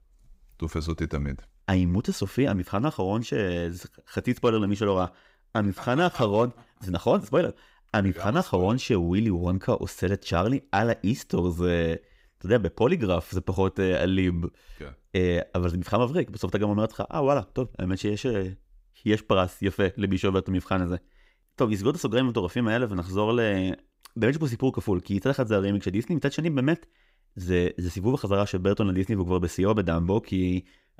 תופס אותי תמיד. העימות הסופי, המבחן האחרון ש... חצי ספוילר למי שלא ראה. המבחן האחרון... זה נכון, ספוילר. המבחן האחרון שווילי וונקה עושה לצ'ארלי על האיסטור זה... אתה יודע, בפוליגרף זה פחות אליב. Uh, כן. uh, אבל זה מבחן מבריק, בסוף אתה גם אומר לך, אה וואלה, טוב, האמת שיש uh, יש פרס יפה למי שעובד את המבחן הזה. טוב, נסגור את הסוגריים המטורפים האלה ונחזור ל... באמת שבו סיפור כפול, כי מצד אחד זה הרי של דיסני, מצד שני בא� זה, זה סיבוב החזרה של ברטון לדיסני והוא כבר בשיאו בדמבו כי